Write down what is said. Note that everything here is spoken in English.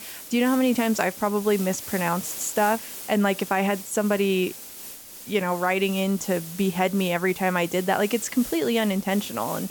do you know how many times I've probably mispronounced stuff? And like if I had somebody you know, writing in to behead me every time I did that, like it's completely unintentional, and I